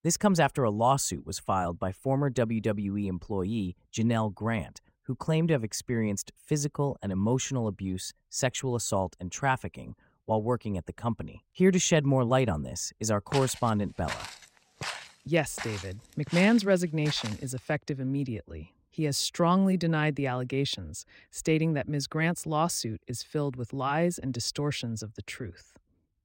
This comes after a lawsuit was filed by former WWE employee Janelle Grant, who claimed to have experienced physical and emotional abuse, sexual assault, and trafficking. While working at the company, here to shed more light on this is our correspondent Bella. Yes, David. McMahon's resignation is effective immediately. He has strongly denied the allegations, stating that Ms. Grant's lawsuit is filled with lies and distortions of the truth.